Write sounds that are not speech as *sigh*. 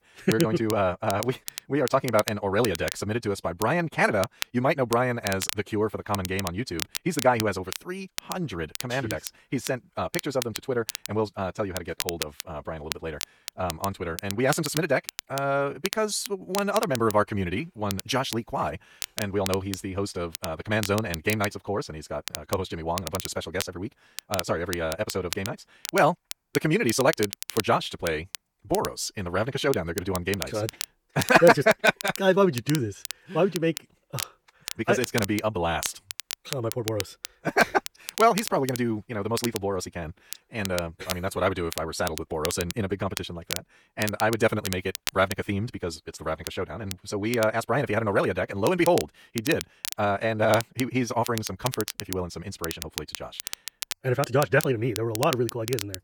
we're going *laughs* to uh, uh, we we are talking about an aurelia deck submitted to us by brian canada you might know Brian as the cure for the common game on YouTube. He's the guy who has over 300 commander Jeez. decks. He's sent uh, pictures of them to Twitter, and we'll uh, tell you how to get hold of uh, Brian a little bit later um, on Twitter. And we asked him to submit a deck uh, because one other member of our community, one Josh Lee Kwai, and we all know he's the host of uh, the Command Zone and Game Nights, of course, and he's got uh, co-host Jimmy Wong and a bunch of special guests every week. Uh, sorry, every uh, episode of Game Nights. Well, the community selected for Josh to play Boros in the Ravnica showdown they're going to do on game nights. God. That's just... *laughs* God, why would you do this? Why would you make Ugh. Because I... it's going to be a blast. Oh, my poor Boros. *laughs* well, he's probably gonna do, you know, the most lethal Boros he can. And uh I mean that's what I would do if I were saddled with Boros in, in a big competition like that. And I would definitely make it Ravnica themed because it's the Ravnica showdown. And so we uh asked Brian if he had an Aurelia deck, and lo and behold, he did. Uh and uh he he's offering some comfort, if you will, and some inspiration, hopefully, to Josh. And if not to Josh, definitely to me. There were a lot of really cool ideas in there